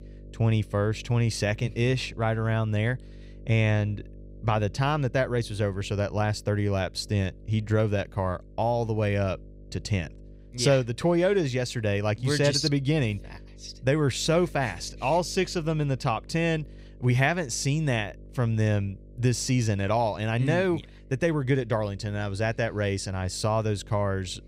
21st, 22nd ish, right around there. And- by the time that that race was over so that last 30 lap stint, he drove that car all the way up to 10th. Yeah. So the Toyotas yesterday like you we're said at the beginning fast. they were so fast all six of them in the top 10. We haven't seen that from them this season at all and I know mm, yeah. that they were good at Darlington and I was at that race and I saw those cars